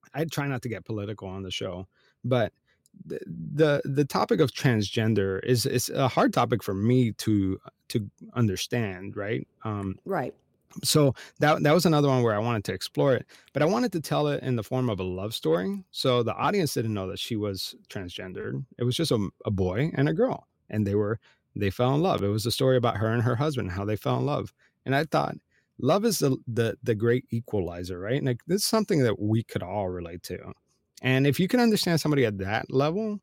uh, i i try not to get political on the show but the, the the topic of transgender is is a hard topic for me to to understand right um right so that that was another one where i wanted to explore it but i wanted to tell it in the form of a love story so the audience didn't know that she was transgendered it was just a a boy and a girl and they were they fell in love it was a story about her and her husband how they fell in love and i thought love is the the, the great equalizer right and like this is something that we could all relate to and if you can understand somebody at that level